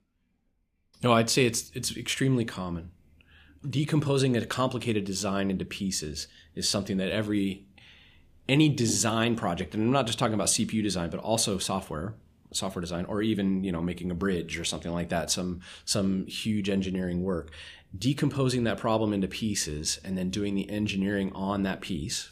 No, I'd say it's it's extremely common decomposing a complicated design into pieces is something that every any design project and i'm not just talking about cpu design but also software software design or even you know making a bridge or something like that some some huge engineering work decomposing that problem into pieces and then doing the engineering on that piece